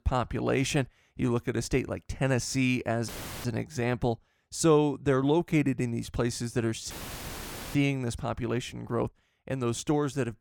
population you look at a state like Tennessee as an example so they're located in these places that are seeing this population growth and those stores that have